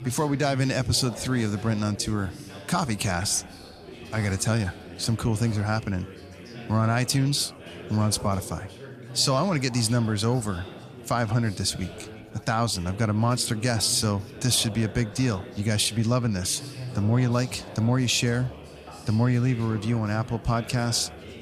Before we dive into episode three of the Brenton on Tour coffee cast, I got to tell you, some cool things are happening. We're on iTunes and we're on Spotify. So I want to get these numbers over 500 this week, a thousand. I've got a monster guest, so this should be a big deal. You guys should be loving this. The more you like, the more you share. The more you leave a review on Apple Podcasts,